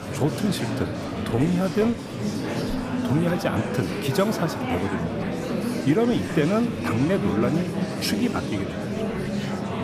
좋든 싫든 동의하든 동의하지 않든 기정사실이 돼버리는 거잖아요. 음. 이러면 이때는 당내 논란이 축이 바뀌게 되는 거죠.